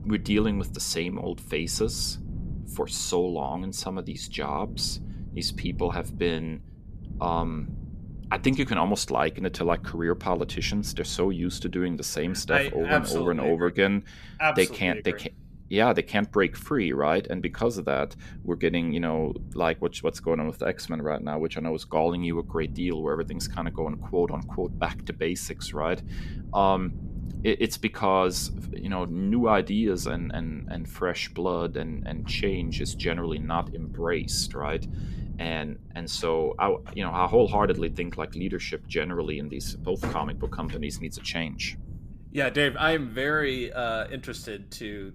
we're dealing with the same old faces for so long in some of these jobs. These people have been. Um, I think you can almost liken it to like career politicians. They're so used to doing the same stuff I, over and over and over agree. again. Absolutely they can't. Agree. They can't yeah they can't break free right and because of that we're getting you know like what's, what's going on with the x-men right now which i know is galling you a great deal where everything's kind of going quote unquote back to basics right um, it, it's because you know new ideas and, and and fresh blood and and change is generally not embraced right and and so i you know i wholeheartedly think like leadership generally in these both comic book companies needs a change yeah, Dave, I am very uh, interested to,